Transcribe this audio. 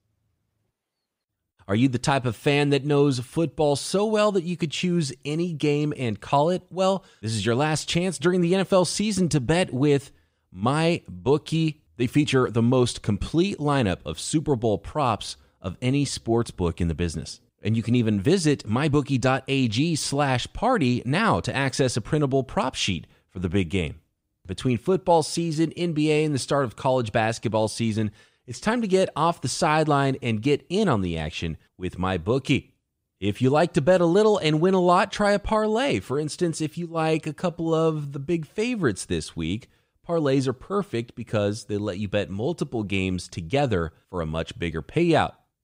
Are you the type of fan that knows football so well that you could choose any game and call it? Well, this is your last chance during the NFL season to bet with my bookie. They feature the most complete lineup of Super Bowl props of any sports book in the business, and you can even visit mybookie.ag/Party now to access a printable prop sheet for the big game. Between football season, NBA and the start of college basketball season, it's time to get off the sideline and get in on the action with my bookie. If you like to bet a little and win a lot, try a parlay. For instance, if you like a couple of the big favorites this week, parlays are perfect because they let you bet multiple games together for a much bigger payout.